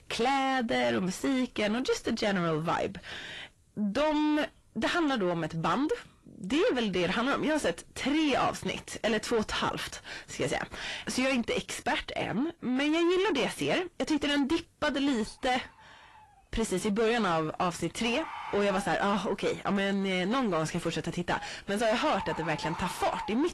kläder och musiken och just the general vibe. De det handlar då om ett band. Det är väl det det handlar om. Jag har sett tre avsnitt, eller två och ett halvt, ska jag säga. Så jag är inte expert än, men jag gillar det jag ser. Jag tyckte den dippade lite precis i början av avsnitt tre. Och jag var så här: ja ah, okej, okay. ah, men eh, någon gång ska jag fortsätta titta. Men så har jag hört att det verkligen tar fart i